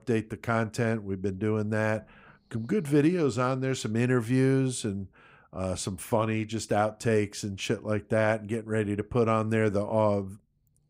the content. We've been doing that. Some good videos on there, some interviews and uh, some funny, just outtakes and shit like that. and Getting ready to put on there the